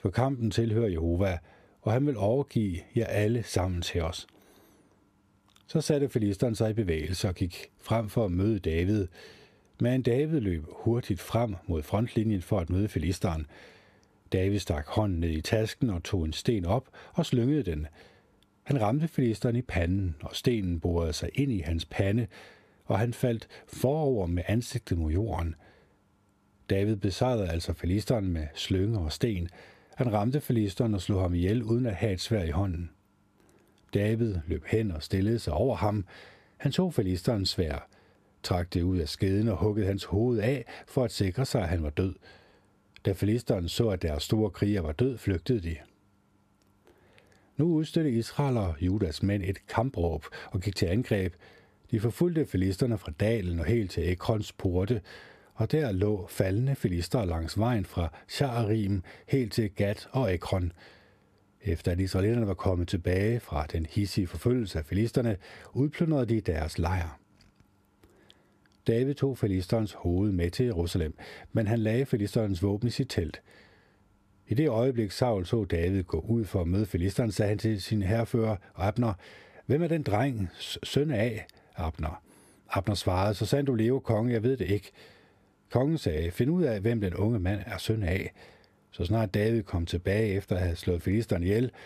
for kampen tilhører Jehova, og han vil overgive jer alle sammen til os. Så satte filisteren sig i bevægelse og gik frem for at møde David, men David løb hurtigt frem mod frontlinjen for at møde filisteren. David stak hånden ned i tasken og tog en sten op og slyngede den. Han ramte filisteren i panden, og stenen borede sig ind i hans pande, og han faldt forover med ansigtet mod jorden. David besejrede altså filisteren med slynge og sten, han ramte falisteren og slog ham ihjel, uden at have et svær i hånden. David løb hen og stillede sig over ham. Han tog falisterens sværd, trak det ud af skeden og huggede hans hoved af, for at sikre sig, at han var død. Da falisteren så, at deres store kriger var død, flygtede de. Nu udstødte Israel og Judas mænd et kampråb og gik til angreb. De forfulgte filisterne fra dalen og helt til Ekrons porte, og der lå faldende filister langs vejen fra Sharim helt til Gat og Ekron. Efter at israelitterne var kommet tilbage fra den hissige forfølgelse af filisterne, udplundrede de deres lejr. David tog filisterens hoved med til Jerusalem, men han lagde filisterens våben i sit telt. I det øjeblik Saul så David gå ud for at møde filisteren, sagde han til sin og Abner, hvem er den dreng, søn af, Abner? Abner svarede, så sandt du leve, konge, jeg ved det ikke. Kongen sagde, find ud af, hvem den unge mand er søn af. Så snart David kom tilbage efter at have slået filisteren ihjel,